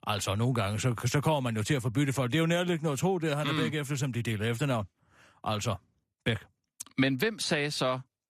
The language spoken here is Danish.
Altså, nogle gange, så, så kommer man jo til at forbyde for, Det er jo nærliggende noget tro, det er han mm. er efter, som de deler efternavn. Altså, Bæk. Men hvem sagde så...